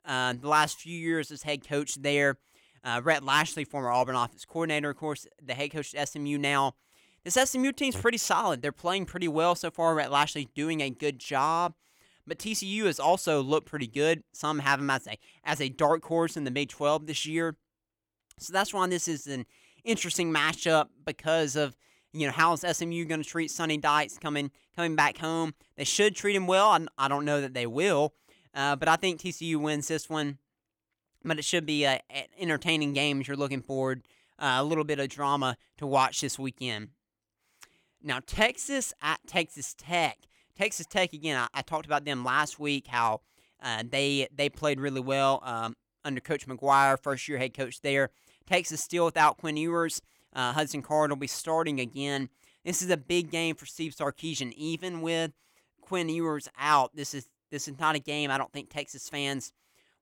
uh, the last few years as head coach there. Uh, Rhett Lashley, former Auburn office coordinator, of course, the head coach at SMU now. This SMU team's pretty solid. They're playing pretty well so far. at Lashley doing a good job, but TCU has also looked pretty good. Some have him as a as a dark horse in the May 12 this year, so that's why this is an interesting matchup because of you know how is SMU going to treat Sunny Dites coming coming back home? They should treat him well. I, I don't know that they will, uh, but I think TCU wins this one. But it should be a, a entertaining games. You're looking forward uh, a little bit of drama to watch this weekend. Now Texas at Texas Tech. Texas Tech again. I, I talked about them last week. How uh, they they played really well um, under Coach McGuire, first year head coach there. Texas still without Quinn Ewers. Uh, Hudson Card will be starting again. This is a big game for Steve Sarkisian. Even with Quinn Ewers out, this is this is not a game. I don't think Texas fans